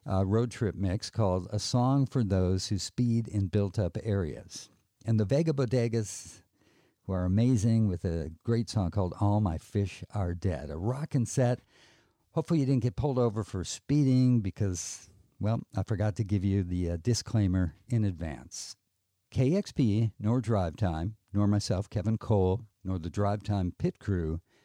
a road trip mix called A Song for Those Who Speed in Built Up Areas. And the Vega Bodegas, who are amazing, with a great song called All My Fish Are Dead. A rockin' set. Hopefully, you didn't get pulled over for speeding because, well, I forgot to give you the uh, disclaimer in advance. KXP, nor Drive Time, nor myself, Kevin Cole, nor the Drive Time Pit Crew.